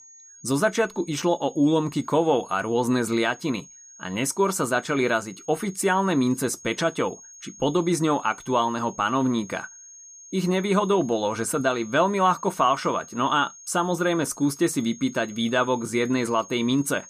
Zo začiatku išlo o úlomky kovov a rôzne zliatiny a neskôr sa začali raziť oficiálne mince s pečaťou či podoby ňou aktuálneho panovníka. Ich nevýhodou bolo, že sa dali veľmi ľahko falšovať, no a samozrejme skúste si vypýtať výdavok z jednej zlatej mince.